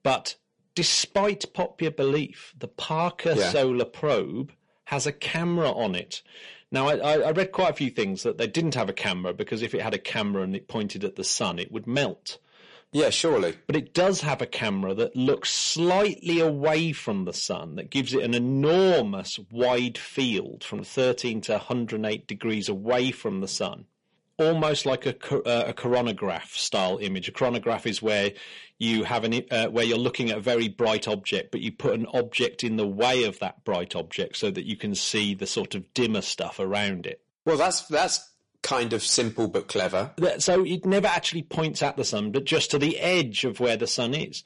But Despite popular belief, the Parker yeah. Solar Probe has a camera on it. Now, I, I read quite a few things that they didn't have a camera because if it had a camera and it pointed at the sun, it would melt. Yeah, surely. But it does have a camera that looks slightly away from the sun, that gives it an enormous wide field from 13 to 108 degrees away from the sun almost like a, uh, a chronograph style image a chronograph is where you have an uh, where you're looking at a very bright object but you put an object in the way of that bright object so that you can see the sort of dimmer stuff around it well that's that's kind of simple but clever so it never actually points at the sun but just to the edge of where the sun is